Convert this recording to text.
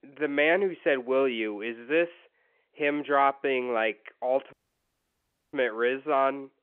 the man who said, Will you, is this him dropping like Ultimate Riz on